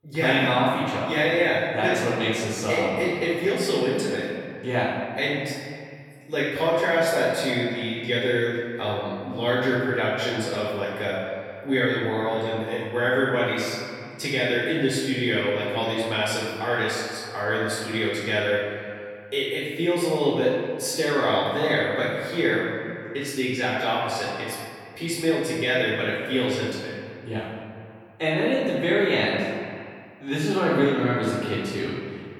yeah. playing off each other. Yeah, yeah, that's what makes this song. It, it, it feels so intimate. Yeah, and like contrast that to the the other um, larger productions of like uh, We Are the World, and and where everybody's together in the studio, like all these massive artists are in the studio together. It, it feels a little bit sterile there but here it's the exact opposite it's piecemealed together but it feels intimate yeah and then at the very end this is what i really remember as a kid too